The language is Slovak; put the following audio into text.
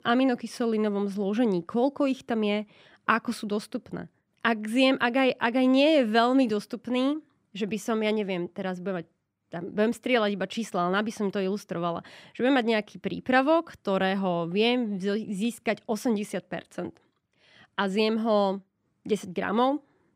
aminokyselinovom zložení. Koľko ich tam je? Ako sú dostupné? Ak, zjem, ak, aj, ak aj nie je veľmi dostupný, že by som, ja neviem, teraz budem, mať, ja budem strieľať iba čísla, ale by som to ilustrovala, že budem mať nejaký prípravok, ktorého viem získať 80%. A zjem ho 10 gramov,